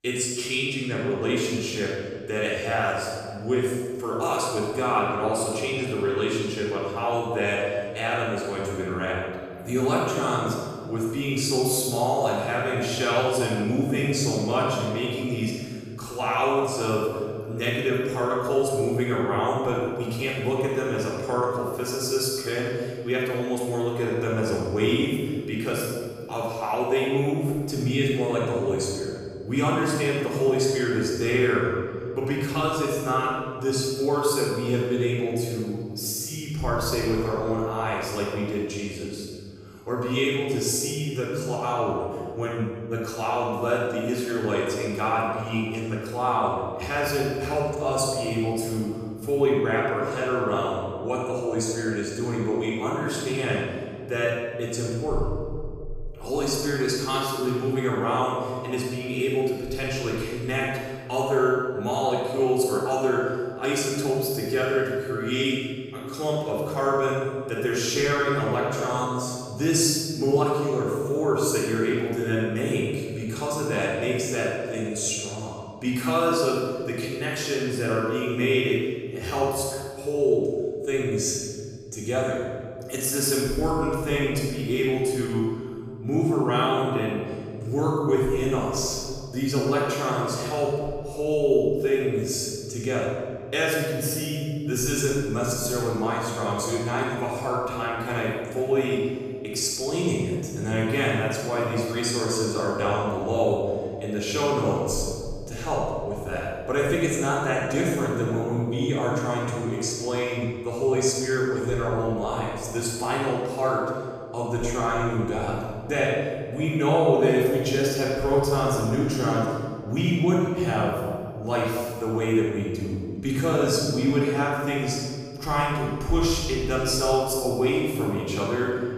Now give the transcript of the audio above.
it's changing the relationship that it has with for us with god but also changes the relationship on how that atom is going to interact the electrons with being so small and having shells and moving so much and making these clouds of negative particles moving around but we can't look at them as a particle physicist could we have to almost more look at them as a wave because of how they move to me is more like the holy spirit we understand that the Holy Spirit is there, but because it's not this force that we have been able to see parse with our own eyes like we did Jesus or be able to see the cloud when the cloud led the Israelites and God being in the cloud hasn't helped us be able to fully wrap our head around what the Holy Spirit is doing, but we understand that it's important Holy Spirit is constantly moving around and is being able to potentially connect other molecules or other isotopes together to create a clump of carbon that they're sharing electrons. This molecular force that you're able to then make, because of that, makes that thing strong. Because of the connections that are being made, it, it helps hold things together. It's this important thing to be able to. Move around and work within us. These electrons help hold things together. As you can see, this isn't necessarily my strong suit, and I have a hard time kind of fully explaining it. And then again, that's why these resources are down below in the show notes to help with that. But I think it's not that different than when we are trying to explain the Holy Spirit within our own lives. This final part. Of the triune God, that we know that if we just had protons and neutrons, we wouldn't have life the way that we do, because we would have things trying to push it themselves away from each other.